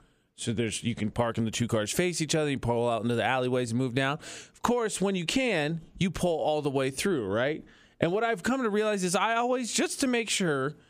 So there's, you can park in the two cars face each other. You pull out into the alleyways and move down. Of course, when you can, you pull all the way through, right? And what I've come to realize is I always, just to make sure,